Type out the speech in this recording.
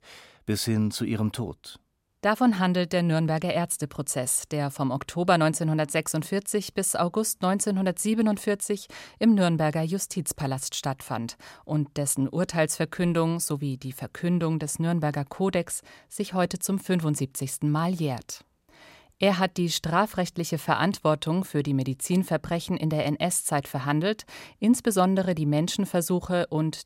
bis hin zu ihrem Tod. Davon handelt der Nürnberger Ärzteprozess, der vom Oktober 1946 bis August 1947 im Nürnberger Justizpalast stattfand und dessen Urteilsverkündung sowie die Verkündung des Nürnberger Kodex sich heute zum 75. Mal jährt. Er hat die strafrechtliche Verantwortung für die Medizinverbrechen in der NS Zeit verhandelt, insbesondere die Menschenversuche und